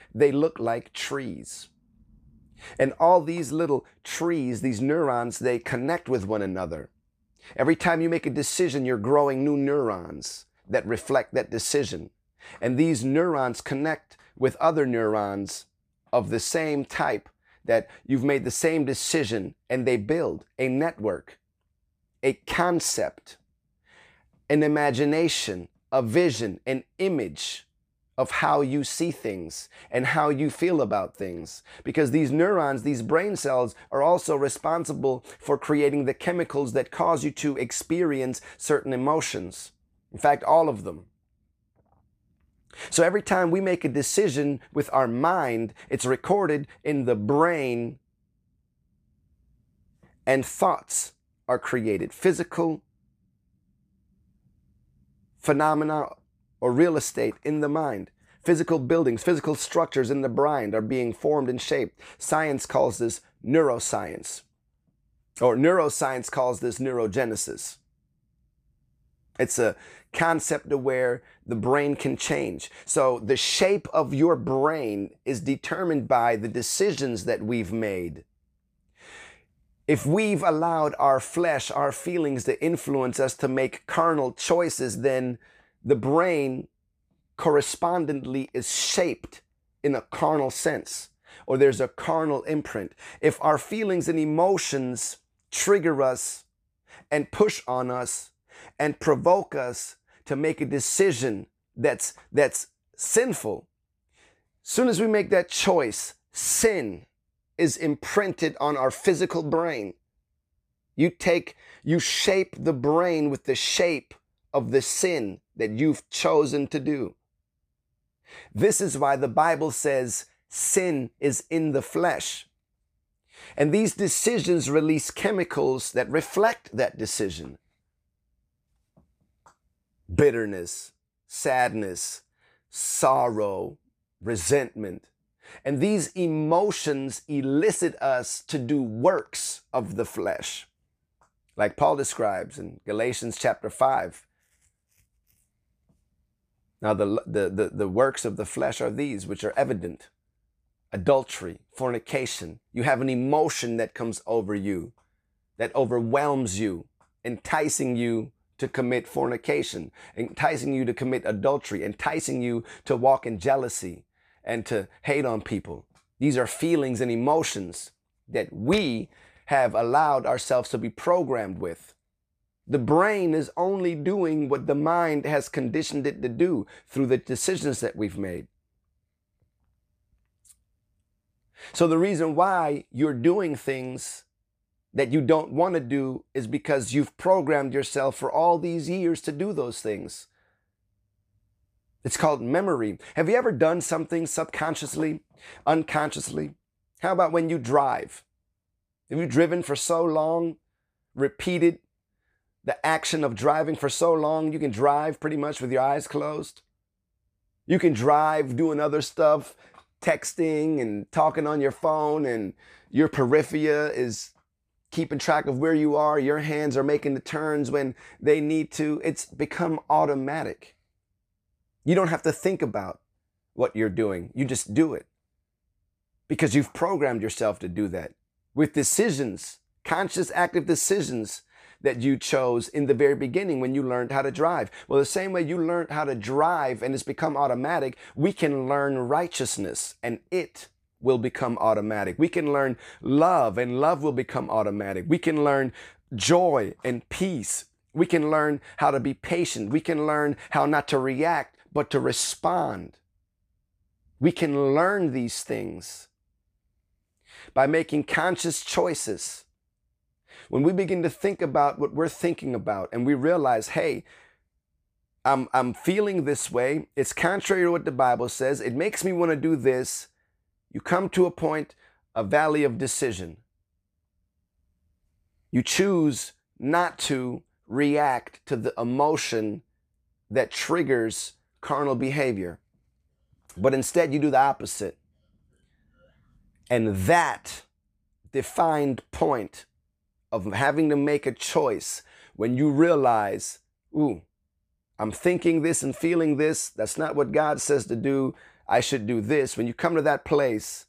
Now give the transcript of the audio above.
they look like trees. And all these little trees, these neurons, they connect with one another. Every time you make a decision, you're growing new neurons that reflect that decision. And these neurons connect with other neurons of the same type. That you've made the same decision, and they build a network, a concept, an imagination, a vision, an image of how you see things and how you feel about things. Because these neurons, these brain cells, are also responsible for creating the chemicals that cause you to experience certain emotions. In fact, all of them. So, every time we make a decision with our mind, it's recorded in the brain and thoughts are created. Physical phenomena or real estate in the mind, physical buildings, physical structures in the brain are being formed and shaped. Science calls this neuroscience, or neuroscience calls this neurogenesis. It's a concept where the brain can change. So the shape of your brain is determined by the decisions that we've made. If we've allowed our flesh, our feelings to influence us to make carnal choices, then the brain correspondently is shaped in a carnal sense, or there's a carnal imprint. If our feelings and emotions trigger us and push on us, and provoke us to make a decision that's that's sinful. Soon as we make that choice, sin is imprinted on our physical brain. You take, you shape the brain with the shape of the sin that you've chosen to do. This is why the Bible says sin is in the flesh. And these decisions release chemicals that reflect that decision. Bitterness, sadness, sorrow, resentment. And these emotions elicit us to do works of the flesh, like Paul describes in Galatians chapter 5. Now, the, the, the, the works of the flesh are these, which are evident adultery, fornication. You have an emotion that comes over you, that overwhelms you, enticing you. To commit fornication, enticing you to commit adultery, enticing you to walk in jealousy and to hate on people. These are feelings and emotions that we have allowed ourselves to be programmed with. The brain is only doing what the mind has conditioned it to do through the decisions that we've made. So the reason why you're doing things that you don't want to do is because you've programmed yourself for all these years to do those things. It's called memory. Have you ever done something subconsciously, unconsciously? How about when you drive? Have you driven for so long, repeated the action of driving for so long, you can drive pretty much with your eyes closed? You can drive doing other stuff, texting and talking on your phone, and your periphery is. Keeping track of where you are. Your hands are making the turns when they need to. It's become automatic. You don't have to think about what you're doing. You just do it because you've programmed yourself to do that with decisions, conscious, active decisions that you chose in the very beginning when you learned how to drive. Well, the same way you learned how to drive and it's become automatic, we can learn righteousness and it. Will become automatic. We can learn love and love will become automatic. We can learn joy and peace. We can learn how to be patient. We can learn how not to react but to respond. We can learn these things by making conscious choices. When we begin to think about what we're thinking about and we realize, hey, I'm, I'm feeling this way, it's contrary to what the Bible says, it makes me want to do this. You come to a point, a valley of decision. You choose not to react to the emotion that triggers carnal behavior, but instead you do the opposite. And that defined point of having to make a choice when you realize, ooh, I'm thinking this and feeling this, that's not what God says to do. I should do this. When you come to that place,